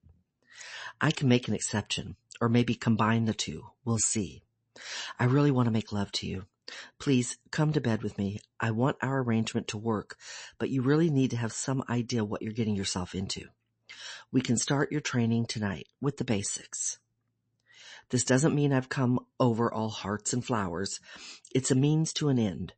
I can make an exception, or maybe combine the two. We'll see. I really want to make love to you. Please come to bed with me. I want our arrangement to work, but you really need to have some idea what you're getting yourself into. We can start your training tonight with the basics. This doesn't mean I've come over all hearts and flowers. It's a means to an end.